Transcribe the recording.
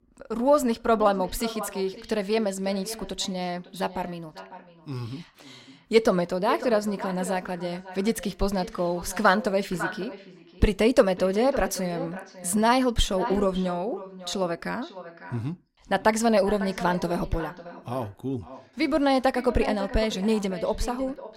rôznych problémov psychických, ktoré vieme zmeniť skutočne za pár minút. Uh-huh. Je to metóda, ktorá vznikla na základe vedeckých poznatkov z kvantovej fyziky. Pri tejto metóde pracujem s najhlbšou úrovňou človeka, uh-huh. na tzv. úrovni kvantového poľa. Wow, cool. Výborné je tak ako pri NLP, že nejdeme do obsahu.